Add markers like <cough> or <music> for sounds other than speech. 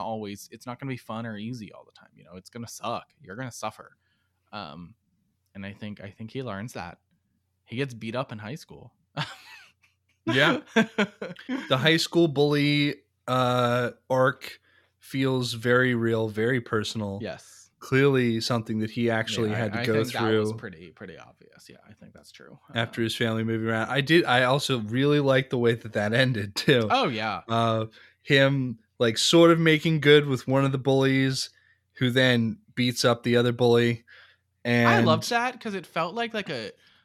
always it's not going to be fun or easy all the time. You know, it's going to suck. You're going to suffer. Um, and I think I think he learns that. He gets beat up in high school. <laughs> yeah, <laughs> the high school bully uh, arc feels very real, very personal. Yes, clearly something that he actually yeah, had I, to I go think through. That was pretty pretty obvious. Yeah, i think that's true after his family movie around i did i also really liked the way that that ended too oh yeah uh him like sort of making good with one of the bullies who then beats up the other bully and i loved that because it felt like like a,